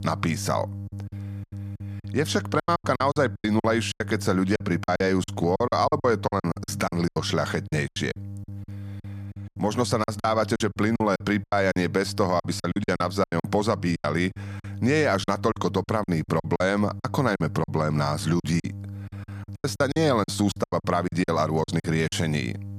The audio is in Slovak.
napísal. Je však premávka naozaj plynulejšia, keď sa ľudia pripájajú skôr, alebo je to len zdanlivo šľachetnejšie? Možno sa nazdávate, že plynulé pripájanie bez toho, aby sa ľudia navzájom pozabíjali, nie je až natoľko dopravný problém, ako najmä problém nás ľudí. Cesta nie je len sústava pravidiel a rôznych riešení.